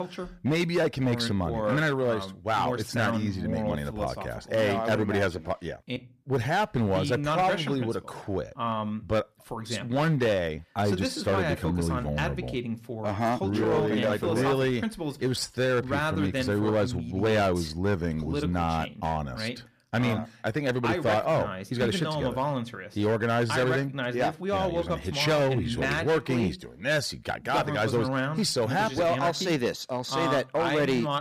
maybe I can make some money. And then I realized, wow, it's not easy to make money in a podcast. A, no, everybody imagine. has a podcast. Yeah. What happened was I probably would have quit, but one day I just started to become really vulnerable uh-huh really, you opened up like, a bit. really it was therapy for me because i realized the way i was living was not honest i mean yeah. i think everybody thought oh he's got his shit together he organizes everything yeah you know he was on a hit show he's always working he's doing this he got god the guy's always he's so happy well i'll say this i'll say that already